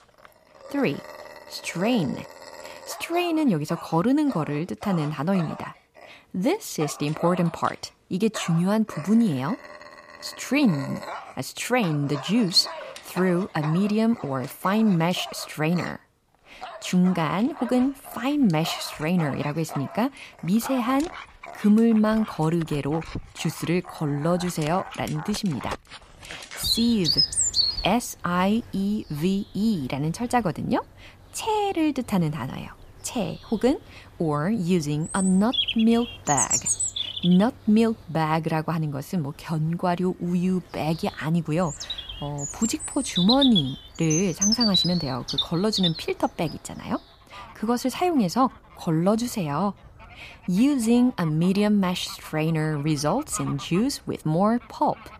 3. strain. strain은 여기서 거르는 거를 뜻하는 단어입니다. This is the important part. 이게 중요한 부분이에요. strain a strain the juice through a medium or fine mesh strainer 중간 혹은 fine mesh strainer 이라고 했으니까 미세한 그물망 거르게로 주스를 걸러주세요 라는 뜻입니다 sieve, s-i-e-v-e 라는 철자거든요 체를 뜻하는 단어예요 채 혹은 or using a nut milk bag Nut milk bag라고 하는 것은 뭐 견과류 우유 백이 아니고요, 어, 부직포 주머니를 상상하시면 돼요. 그 걸러주는 필터 백 있잖아요. 그것을 사용해서 걸러주세요. Using a medium mesh strainer results in juice with more pulp.